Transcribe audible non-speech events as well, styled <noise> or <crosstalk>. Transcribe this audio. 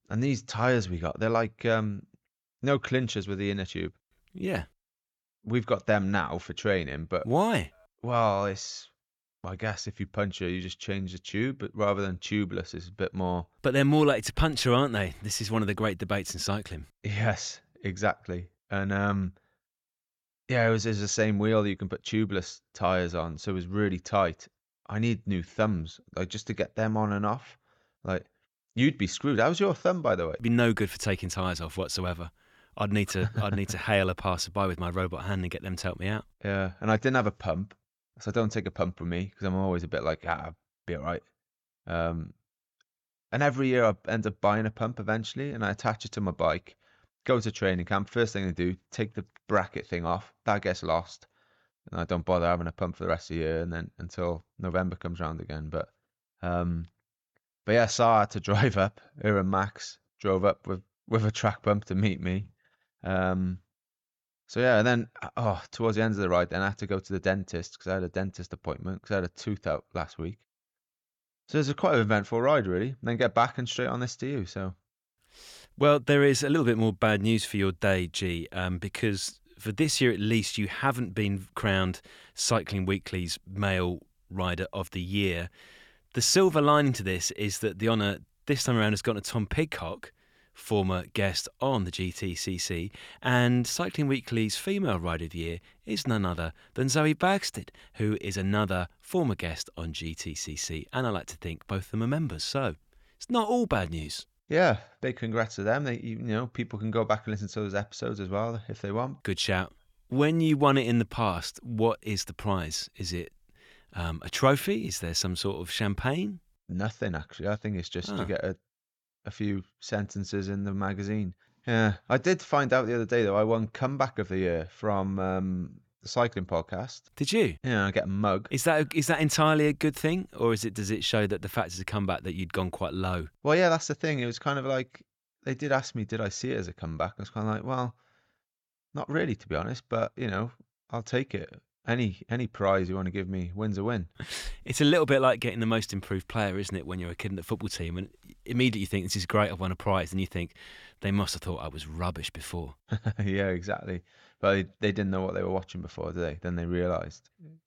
and these tyres we got they're like um, no clinchers with the inner tube yeah we've got them now for training but why well it's i guess if you punch her you just change the tube but rather than tubeless it's a bit more. but they're more likely to punch her, aren't they this is one of the great debates in cycling yes exactly and um, yeah it was, it was the same wheel that you can put tubeless tyres on so it was really tight i need new thumbs like, just to get them on and off like you'd be screwed How's was your thumb by the way it'd be no good for taking tyres off whatsoever i'd need to <laughs> i'd need to hail a passerby with my robot hand and get them to help me out yeah and i didn't have a pump. So, don't take a pump from me because I'm always a bit like, ah, be all right. Um, and every year I end up buying a pump eventually and I attach it to my bike, go to training camp. First thing I do, take the bracket thing off. That gets lost. And I don't bother having a pump for the rest of the year and then until November comes around again. But, um, but yeah, so I had to drive up. and Max drove up with, with a track pump to meet me. Um, so yeah, and then, oh, towards the end of the ride, then I had to go to the dentist because I had a dentist appointment because I had a tooth out last week. So it was quite an eventful ride, really. And then get back and straight on this to you, so. Well, there is a little bit more bad news for your day, G, um, because for this year at least, you haven't been crowned Cycling Weekly's Male Rider of the Year. The silver lining to this is that the honour this time around has gone to Tom Pidcock. Former guest on the GTCC and Cycling Weekly's female rider of the year is none other than Zoe Bagstead, who is another former guest on GTCC. And I like to think both of them are members, so it's not all bad news. Yeah, big congrats to them. They, you know, people can go back and listen to those episodes as well if they want. Good shout. When you won it in the past, what is the prize? Is it um, a trophy? Is there some sort of champagne? Nothing actually. I think it's just to oh. get a a few sentences in the magazine. Yeah, I did find out the other day though I won comeback of the year from um, the cycling podcast. Did you? Yeah, you know, I get a mug. Is that is that entirely a good thing, or is it does it show that the fact is a comeback that you'd gone quite low? Well, yeah, that's the thing. It was kind of like they did ask me, did I see it as a comeback? I was kind of like, well, not really, to be honest. But you know, I'll take it. Any any prize you want to give me wins a win. It's a little bit like getting the most improved player, isn't it? When you're a kid in the football team and immediately you think, This is great, I've won a prize. And you think, They must have thought I was rubbish before. <laughs> yeah, exactly. But they didn't know what they were watching before, did they? Then they realised.